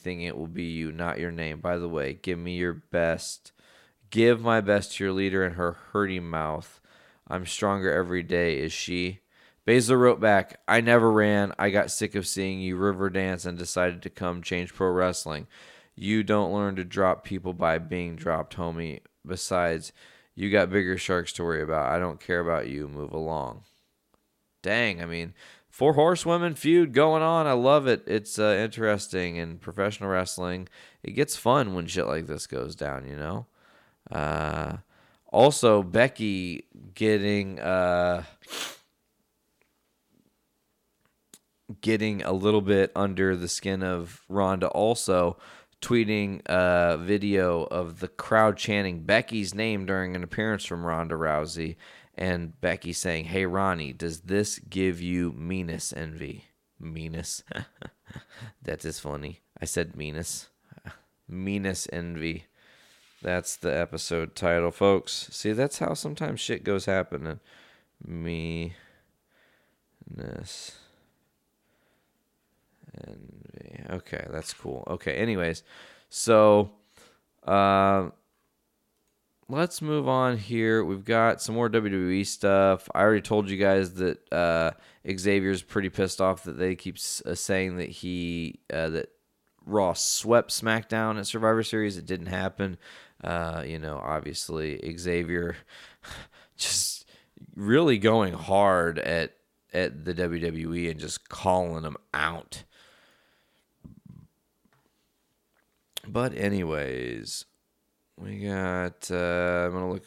it will be you not your name by the way give me your best give my best to your leader and her hurty mouth i'm stronger every day is she. basil wrote back i never ran i got sick of seeing you river dance and decided to come change pro wrestling you don't learn to drop people by being dropped homie besides you got bigger sharks to worry about i don't care about you move along dang i mean four horsewomen feud going on i love it it's uh, interesting and professional wrestling it gets fun when shit like this goes down you know uh, also becky getting uh getting a little bit under the skin of ronda also Tweeting a video of the crowd chanting Becky's name during an appearance from Ronda Rousey and Becky saying, Hey Ronnie, does this give you meanest envy? Meanest. that is funny. I said meanest. meanest envy. That's the episode title, folks. See, that's how sometimes shit goes happening. Me okay that's cool okay anyways so uh let's move on here we've got some more wwe stuff i already told you guys that uh xavier's pretty pissed off that they keep uh, saying that he uh, that Ross swept smackdown at survivor series it didn't happen uh you know obviously xavier just really going hard at at the wwe and just calling them out But anyways, we got uh I'm gonna look